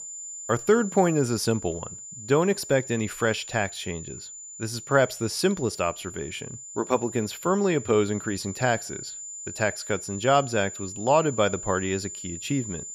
Our third point is a simple one. Don't expect any fresh tax changes. This is perhaps the simplest observation. Republicans firmly oppose increasing taxes. The Tax Cuts and Jobs Act was lauded by the party as a key achievement.